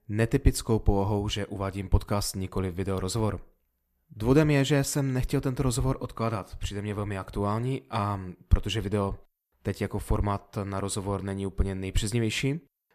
netypickou polohou, že uvádím podcast nikoli video rozhovor. Důvodem je, že jsem nechtěl tento rozhovor odkládat, přijde mě je velmi aktuální a protože video teď jako format na rozhovor není úplně nejpřiznivější,